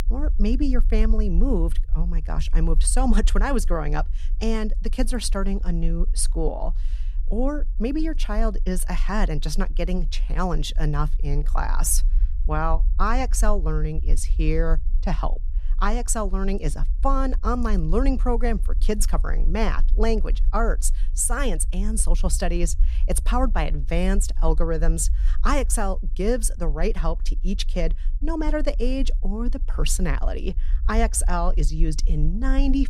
or maybe your family moved. Oh my gosh, I moved so much when I was growing up, and the kids are starting a new school. Or maybe your child is ahead and just not getting challenged enough in class. Well, IXL Learning is here to help. IXL Learning is a fun online learning program for kids covering math, language, arts, science, and social studies. It's powered by advanced algorithms. IXL gives the right help to each kid, no matter the age or the personality. IXL is used in